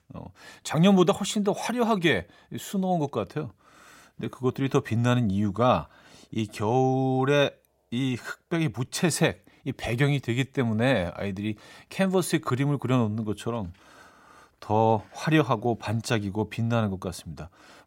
어, 작년보다 훨씬 더 화려하게 수놓은 것 같아요 근데 그것들이 더 빛나는 이유가 이겨울에이 흑백의 무채색 이 배경이 되기 때문에 아이들이 캔버스에 그림을 그려놓는 것처럼 더 화려하고 반짝이고 빛나는 것 같습니다.